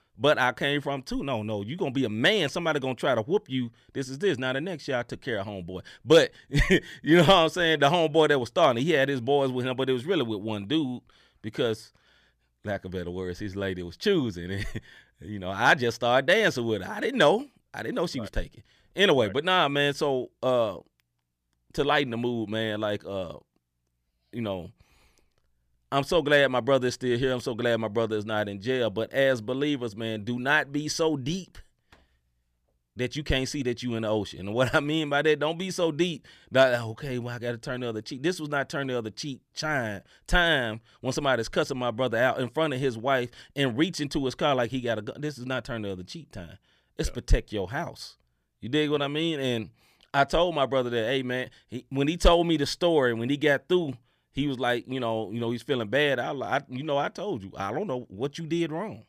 But I came from too. No, no, you gonna be a man, Somebody gonna try to whoop you. This is this now. The next year, I took care of homeboy, but you know what I'm saying? The homeboy that was starting, he had his boys with him, but it was really with one dude because lack of better words, his lady was choosing. you know, I just started dancing with her. I didn't know, I didn't know she was right. taking anyway, right. but nah, man. So, uh, to lighten the mood, man, like, uh, you know. I'm so glad my brother is still here. I'm so glad my brother is not in jail. But as believers, man, do not be so deep that you can't see that you're in the ocean. And what I mean by that, don't be so deep that, like, okay, well, I got to turn the other cheek. This was not turn the other cheek time when somebody's cussing my brother out in front of his wife and reaching to his car like he got a gun. This is not turn the other cheek time. It's yeah. protect your house. You dig what I mean? And I told my brother that, hey, man, he, when he told me the story, when he got through, he was like, you know, you know he's feeling bad. I, I you know I told you. I don't know what you did wrong.